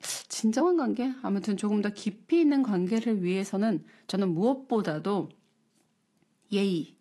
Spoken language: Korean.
진정한 관계? 아무튼 조금 더 깊이 있는 관계를 위해서는 저는 무엇보다도 예의,